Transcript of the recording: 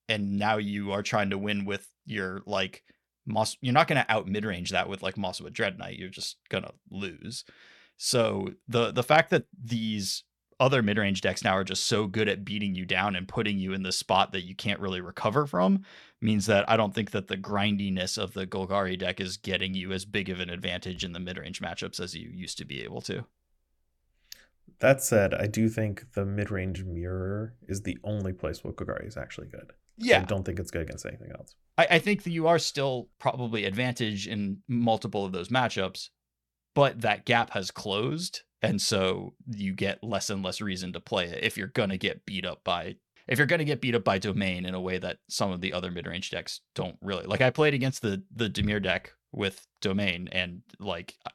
and now you are trying to win with your like. Moss, you're not gonna out mid-range that with like Moss with dread Knight you're just gonna lose so the the fact that these other mid-range decks now are just so good at beating you down and putting you in the spot that you can't really recover from means that i don't think that the grindiness of the Golgari deck is getting you as big of an advantage in the mid-range matchups as you used to be able to that said i do think the mid-range mirror is the only place where Golgari is actually good yeah. I don't think it's good against anything else. I, I think that you are still probably advantage in multiple of those matchups, but that gap has closed. And so you get less and less reason to play it if you're gonna get beat up by if you're gonna get beat up by domain in a way that some of the other mid range decks don't really like I played against the the Demir deck with Domain and like